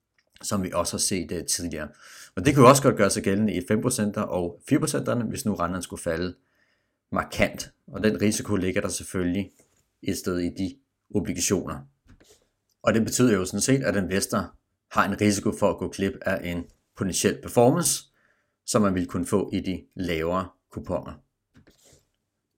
som vi også har set uh, tidligere. Og det kunne også godt gøre sig gældende i 5% og 4%, hvis nu renterne skulle falde markant. Og den risiko ligger der selvfølgelig et sted i de obligationer. Og det betyder jo sådan set, at den Vester har en risiko for at gå klip af en potentiel performance, som man ville kunne få i de lavere kuponger.